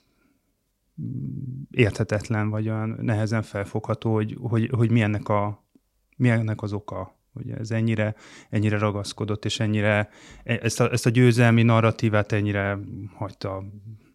érthetetlen, vagy olyan nehezen felfogható, hogy, hogy, hogy milyennek a, milyennek az oka hogy ez ennyire, ennyire ragaszkodott, és ennyire ezt a, ezt a győzelmi narratívát ennyire hagyta